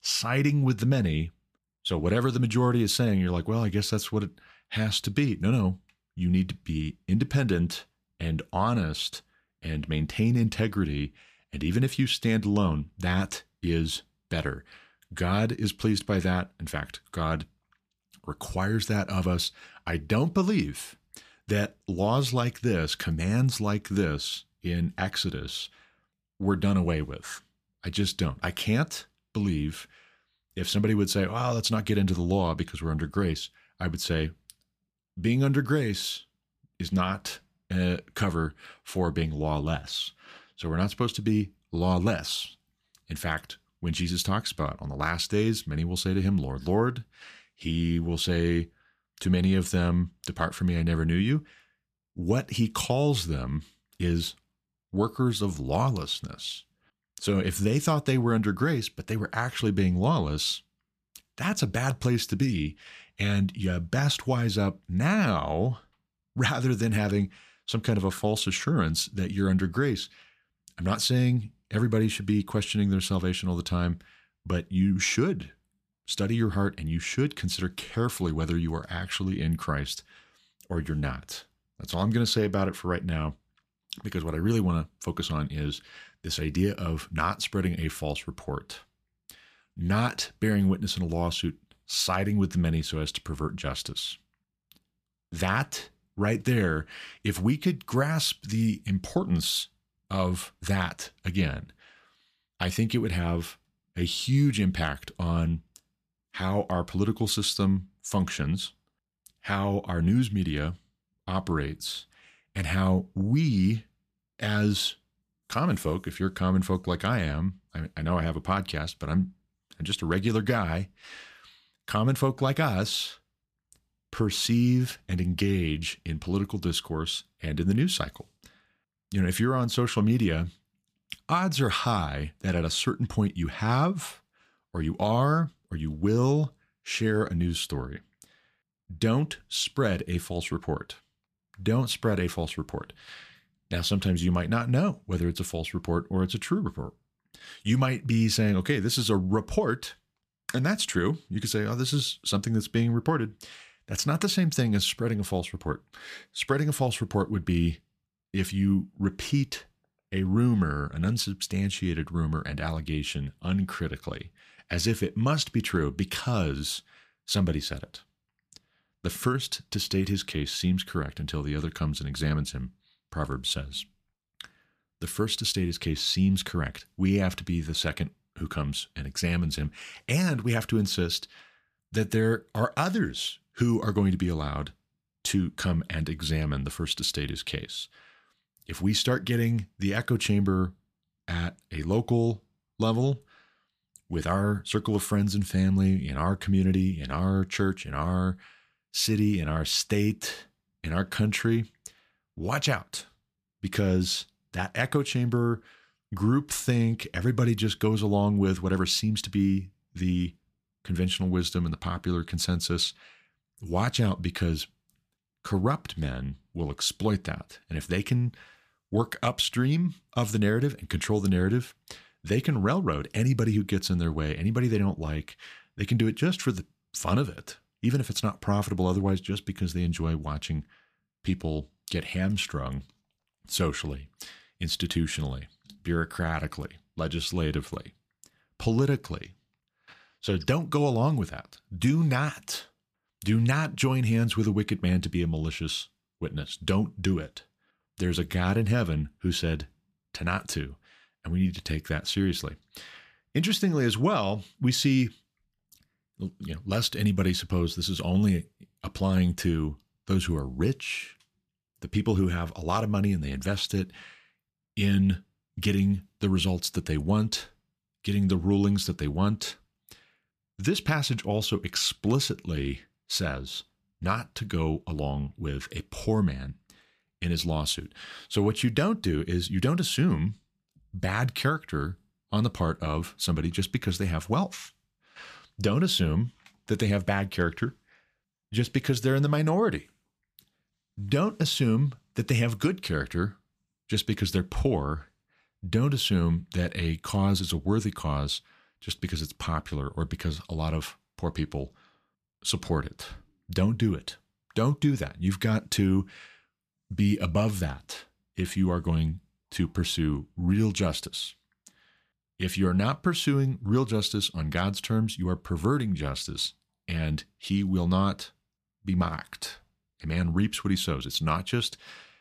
siding with the many. So whatever the majority is saying you're like well I guess that's what it has to be. No no, you need to be independent and honest and maintain integrity and even if you stand alone that is better. God is pleased by that. In fact, God requires that of us. I don't believe that laws like this, commands like this in Exodus were done away with. I just don't. I can't believe if somebody would say, well, oh, let's not get into the law because we're under grace, I would say, being under grace is not a cover for being lawless. So we're not supposed to be lawless. In fact, when Jesus talks about on the last days, many will say to him, Lord, Lord, he will say to many of them, Depart from me, I never knew you. What he calls them is workers of lawlessness. So, if they thought they were under grace, but they were actually being lawless, that's a bad place to be. And you best wise up now rather than having some kind of a false assurance that you're under grace. I'm not saying everybody should be questioning their salvation all the time, but you should study your heart and you should consider carefully whether you are actually in Christ or you're not. That's all I'm going to say about it for right now. Because what I really want to focus on is this idea of not spreading a false report, not bearing witness in a lawsuit, siding with the many so as to pervert justice. That right there, if we could grasp the importance of that again, I think it would have a huge impact on how our political system functions, how our news media operates. And how we, as common folk, if you're common folk like I am, I, I know I have a podcast, but I'm, I'm just a regular guy. Common folk like us perceive and engage in political discourse and in the news cycle. You know, if you're on social media, odds are high that at a certain point you have, or you are, or you will share a news story. Don't spread a false report. Don't spread a false report. Now, sometimes you might not know whether it's a false report or it's a true report. You might be saying, okay, this is a report, and that's true. You could say, oh, this is something that's being reported. That's not the same thing as spreading a false report. Spreading a false report would be if you repeat a rumor, an unsubstantiated rumor and allegation uncritically, as if it must be true because somebody said it. The first to state his case seems correct until the other comes and examines him, Proverbs says. The first to state his case seems correct. We have to be the second who comes and examines him. And we have to insist that there are others who are going to be allowed to come and examine the first to state his case. If we start getting the echo chamber at a local level with our circle of friends and family, in our community, in our church, in our City, in our state, in our country, watch out because that echo chamber group think everybody just goes along with whatever seems to be the conventional wisdom and the popular consensus. Watch out because corrupt men will exploit that. And if they can work upstream of the narrative and control the narrative, they can railroad anybody who gets in their way, anybody they don't like. They can do it just for the fun of it. Even if it's not profitable otherwise, just because they enjoy watching people get hamstrung socially, institutionally, bureaucratically, legislatively, politically. So don't go along with that. Do not, do not join hands with a wicked man to be a malicious witness. Don't do it. There's a God in heaven who said to not to, and we need to take that seriously. Interestingly, as well, we see. You know, lest anybody suppose this is only applying to those who are rich, the people who have a lot of money and they invest it in getting the results that they want, getting the rulings that they want. This passage also explicitly says not to go along with a poor man in his lawsuit. So, what you don't do is you don't assume bad character on the part of somebody just because they have wealth. Don't assume that they have bad character just because they're in the minority. Don't assume that they have good character just because they're poor. Don't assume that a cause is a worthy cause just because it's popular or because a lot of poor people support it. Don't do it. Don't do that. You've got to be above that if you are going to pursue real justice. If you're not pursuing real justice on God's terms, you are perverting justice and he will not be mocked. A man reaps what he sows. It's not just